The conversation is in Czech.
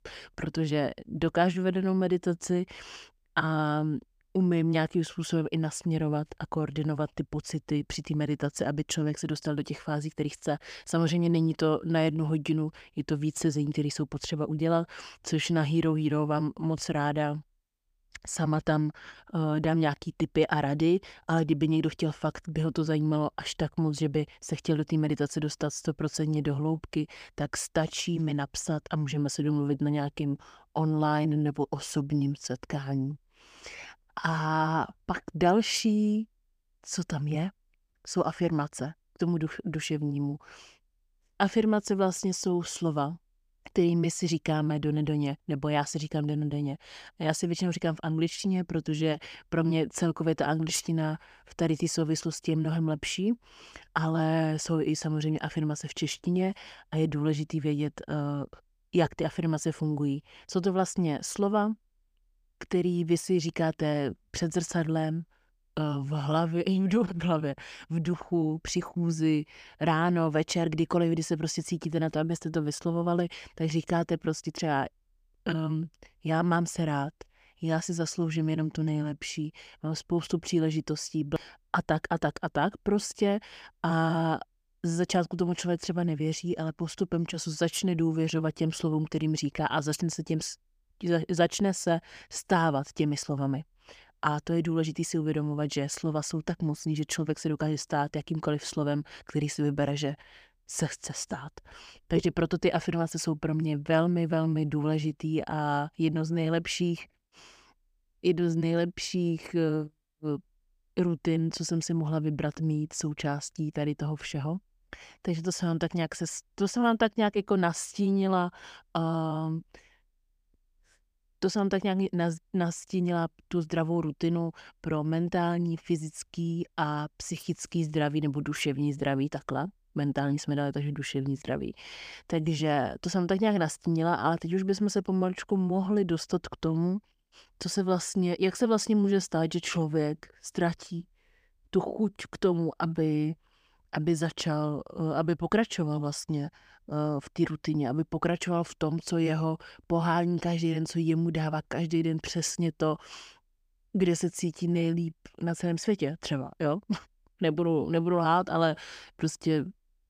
protože dokážu vedenou meditaci a umím nějakým způsobem i nasměrovat a koordinovat ty pocity při té meditaci, aby člověk se dostal do těch fází, které chce. Samozřejmě není to na jednu hodinu, je to více zejmí, které jsou potřeba udělat, což na Hero Hero vám moc ráda Sama tam uh, dám nějaké tipy a rady, ale kdyby někdo chtěl fakt, by ho to zajímalo až tak moc, že by se chtěl do té meditace dostat 100% do hloubky, tak stačí mi napsat a můžeme se domluvit na nějakém online nebo osobním setkání. A pak další, co tam je, jsou afirmace k tomu duš, duševnímu. Afirmace vlastně jsou slova. Který my si říkáme donedoně, nebo já si říkám denodenně. Já si většinou říkám v angličtině, protože pro mě celkově ta angličtina v tady té souvislosti je mnohem lepší. Ale jsou i samozřejmě afirmace v češtině a je důležité vědět, jak ty afirmace fungují. Jsou to vlastně slova, které vy si říkáte před zrcadlem v hlavě, v duchu, v duchu, při chůzi, ráno, večer, kdykoliv, kdy se prostě cítíte na to, abyste to vyslovovali, tak říkáte prostě, třeba: um, Já mám se rád, já si zasloužím jenom to nejlepší, mám spoustu příležitostí bl- a tak, a tak, a tak. prostě A ze začátku tomu člověk třeba nevěří, ale postupem času začne důvěřovat těm slovům, kterým říká, a začne se tím, začne se stávat těmi slovami. A to je důležité si uvědomovat, že slova jsou tak mocný, že člověk se dokáže stát jakýmkoliv slovem, který si vybere, že se chce stát. Takže proto ty afirmace jsou pro mě velmi, velmi důležitý a jedno z nejlepších, jedno z nejlepších uh, rutin, co jsem si mohla vybrat mít součástí tady toho všeho. Takže to se vám tak nějak, se, to se tak nějak jako nastínila uh, to jsem tak nějak nastínila tu zdravou rutinu pro mentální, fyzický a psychický zdraví nebo duševní zdraví, takhle. Mentální jsme dali, takže duševní zdraví. Takže to jsem tak nějak nastínila, ale teď už bychom se pomaličku mohli dostat k tomu, co se vlastně, jak se vlastně může stát, že člověk ztratí tu chuť k tomu, aby aby začal, aby pokračoval vlastně v té rutině, aby pokračoval v tom, co jeho pohání každý den, co jemu dává každý den přesně to, kde se cítí nejlíp na celém světě třeba, jo? nebudu, nebudu lhát, ale prostě